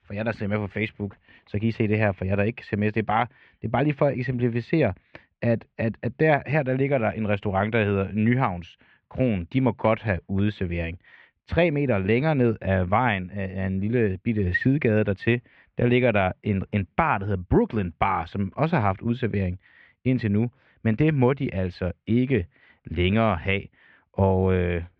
for jeg der ser med på Facebook, så kan I se det her, for jeg der ikke ser med. Det er, bare, det er bare lige for at eksemplificere. At, at, at der her, der ligger der en restaurant, der hedder Nyhavns Kron. De må godt have udservering. Tre meter længere ned af vejen er en lille bitte sidegade dertil. Der ligger der en bar, der hedder Brooklyn Bar, som også har haft udservering indtil nu. Men det må de altså ikke længere have. Og